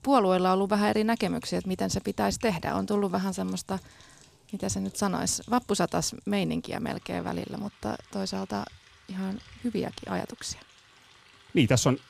puolueilla ollut vähän eri näkemyksiä, että miten se pitäisi tehdä. On tullut vähän semmoista, mitä se nyt sanoisi, vappusatas melkein välillä, mutta toisaalta ihan hyviäkin ajatuksia. Niin, tässä on